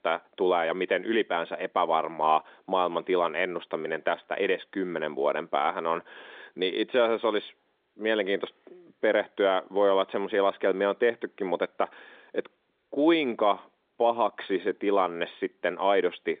tulee ja miten ylipäänsä epävarmaa maailman tilan ennustaminen tästä edes kymmenen vuoden päähän on, niin itse asiassa olisi Mielenkiintoista perehtyä. Voi olla, että sellaisia laskelmia on tehtykin, mutta että, että kuinka pahaksi se tilanne sitten aidosti